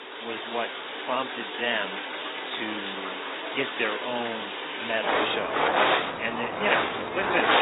was what prompted them to get their own metal show and the, you know listen